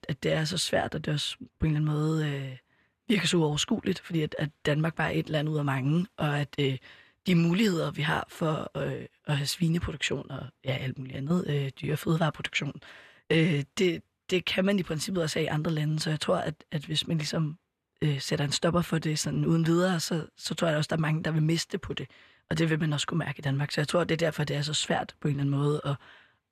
at det er så svært, at og det også på en eller anden måde øh, virker så uoverskueligt, fordi at, at Danmark bare er et land ud af mange, og at øh, de muligheder, vi har for øh, at have svineproduktion, og ja, alt muligt andet, øh, dyrefødevareproduktion, øh, det det kan man i princippet også have i andre lande, så jeg tror, at, at hvis man ligesom, øh, sætter en stopper for det sådan uden videre, så, så tror jeg at der også, der er mange, der vil miste på det. Og det vil man også kunne mærke i Danmark. Så jeg tror, at det er derfor, at det er så svært på en eller anden måde at,